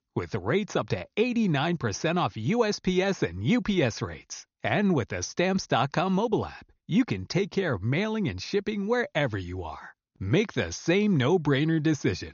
with rates up to 89% off USPS and UPS rates. And with the stamps.com mobile app, you can take care of mailing and shipping wherever you are. Make the same no-brainer